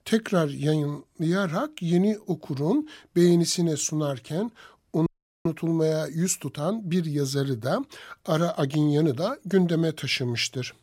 tekrar yayınlayarak yeni okurun beğenisine sunarken unutulmaya yüz tutan bir yazarı da Ara Aginyan'ı da gündeme taşımıştır.